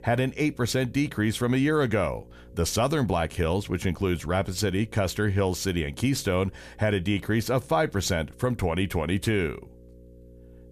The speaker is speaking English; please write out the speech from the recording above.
had an 8% decrease from a year ago. The Southern Black Hills, which includes Rapid City, Custer, Hills City, and Keystone, had a decrease of 5% from 2022.